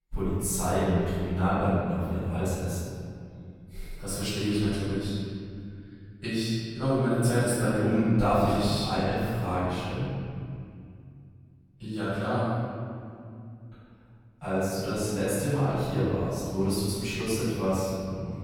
Polizei und Kriminalbeamten auf ihren Hals setzen. Das verstehe ich natürlich. Ich glaube, meine Zeit ist bald um. Darf ich noch eine Frage stellen? Ja klar. Als du das letzte Mal hier warst, wurdest du zum Schluss etwas